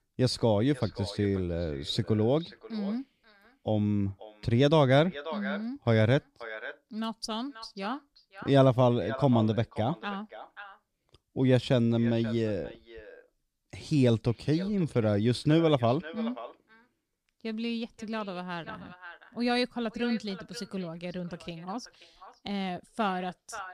Jag ska ju faktiskt till psykolog mm. om tre dagar. Mm. Har jag rätt? Något sånt, ja. I alla fall kommande vecka. Ja. Och jag känner mig helt okej okay inför det här, just nu i alla fall. Mm. Jag blir jätteglad över att höra det här. Och jag har ju kollat runt lite på psykologer runt omkring oss för att